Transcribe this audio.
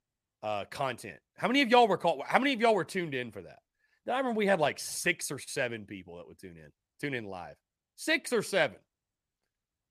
uh content. How many of y'all recall how many of y'all were tuned in for that? I remember we had like six or seven people that would tune in, tune in live. Six or seven.